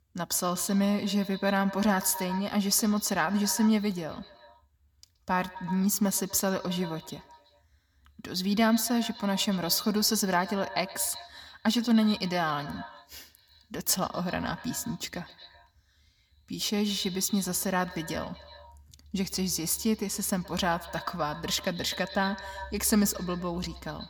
Napsal se mi, že vypadám pořád stejně a že si moc rád, že jsi mě viděl. Pár dní jsme si psali o životě. Dozvídám se, že po našem rozchodu se zvrátil ex a že to není ideální. Docela ohraná písnička. Píšeš, že bys mě zase rád viděl. Že chceš zjistit, jestli jsem pořád taková držka držkatá, jak se mi s oblbou říkal.